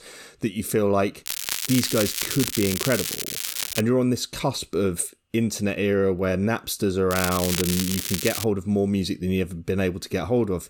that you feel like these guys could be incredible, and you're on this cusp of internet era where Napster's around and you can get hold of more music than you've ever been able to get hold of